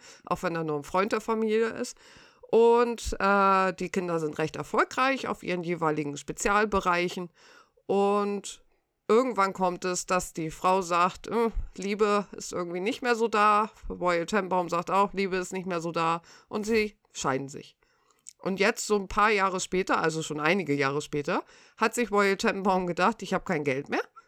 auch wenn er nur ein Freund der Familie ist. Und äh, die Kinder sind recht erfolgreich auf ihren jeweiligen Spezialbereichen. Und irgendwann kommt es, dass die Frau sagt, äh, Liebe ist irgendwie nicht mehr so da. Royal Tenbaum sagt auch, Liebe ist nicht mehr so da. Und sie scheiden sich. Und jetzt so ein paar Jahre später, also schon einige Jahre später, hat sich Royal Tempoon gedacht, ich habe kein Geld mehr,